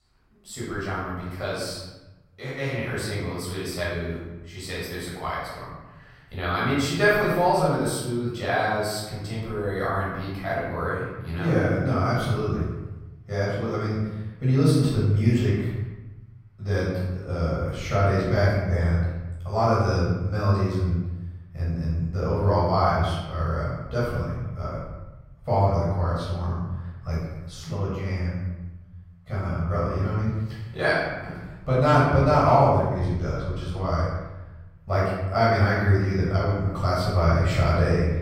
super genre because in her single the sweetest taboo she says there's a quiet storm you know i mean she definitely falls under the smooth jazz contemporary r&b category you know yeah no absolutely yeah absolutely i mean when you listen to the music that uh Sade's backing band a lot of the melodies and and and the overall vibes are uh, definitely uh fall under the quiet storm like slow jam kind of umbrella you know what i mean yeah yeah but not but not all of their music does which is why like i mean i agree with you that i wouldn't classify Sade